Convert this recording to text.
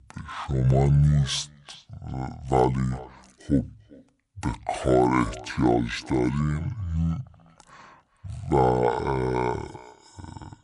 شما نیست ولی خب به کار احتیاج دارین و